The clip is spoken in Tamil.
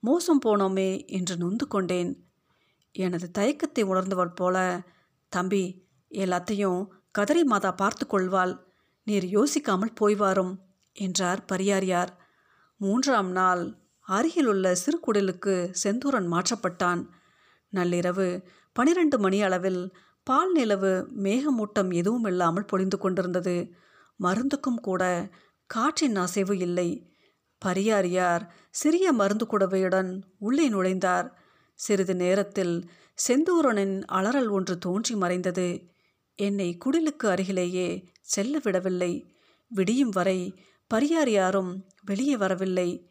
மோசம் போனோமே என்று நுந்து கொண்டேன் எனது தயக்கத்தை உணர்ந்தவள் போல தம்பி எல்லாத்தையும் கதரை மாதா பார்த்து கொள்வாள் நீர் யோசிக்காமல் போய்வாரும் என்றார் பரியாரியார் மூன்றாம் நாள் அருகிலுள்ள சிறு குடலுக்கு செந்தூரன் மாற்றப்பட்டான் நள்ளிரவு பனிரெண்டு மணி அளவில் பால் நிலவு மேகமூட்டம் எதுவும் இல்லாமல் பொழிந்து கொண்டிருந்தது மருந்துக்கும் கூட காற்றின் அசைவு இல்லை பரியாரியார் சிறிய மருந்து குடவையுடன் உள்ளே நுழைந்தார் சிறிது நேரத்தில் செந்தூரனின் அலறல் ஒன்று தோன்றி மறைந்தது என்னை குடிலுக்கு அருகிலேயே செல்ல விடவில்லை விடியும் வரை பரியாரியாரும் வெளியே வரவில்லை